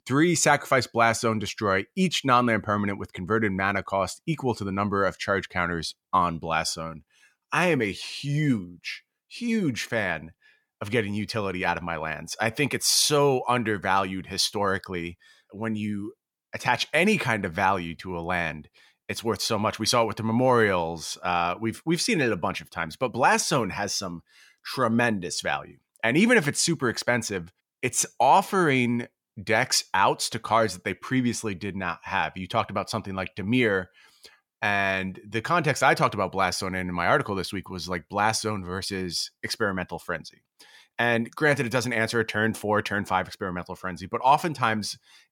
Three sacrifice Blast Zone, destroy each non land permanent with converted mana cost equal to the number of charge counters on Blast Zone. I am a huge, huge fan of getting utility out of my lands. I think it's so undervalued historically. When you attach any kind of value to a land, it's worth so much. We saw it with the memorials. Uh, we've We've seen it a bunch of times, but Blast Zone has some tremendous value. And even if it's super expensive, it's offering decks outs to cards that they previously did not have. You talked about something like Demir. And the context I talked about Blast Zone in my article this week was like Blast Zone versus Experimental Frenzy. And granted, it doesn't answer a turn four, turn five Experimental Frenzy. But oftentimes